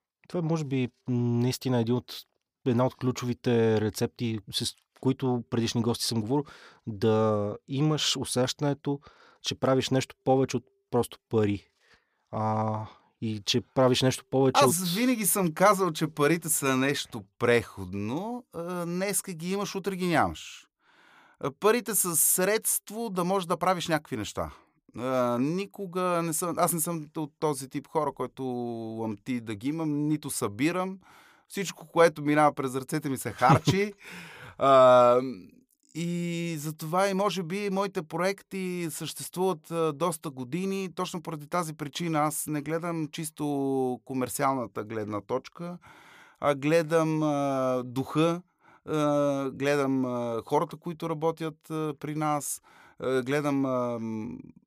Това е, може би наистина един от, една от ключовите рецепти, с които предишни гости съм говорил, да имаш усещането, че правиш нещо повече от просто пари. А, и че правиш нещо повече. Аз от... винаги съм казал, че парите са нещо преходно. Днеска ги имаш, утре ги нямаш. Парите са средство да можеш да правиш някакви неща. Никога не съм. Аз не съм от този тип хора, който ам ти да ги имам, нито събирам. Всичко, което минава през ръцете ми се харчи. И затова и може би моите проекти съществуват доста години. Точно поради тази причина аз не гледам чисто комерциалната гледна точка, а гледам духа, гледам хората, които работят при нас, гледам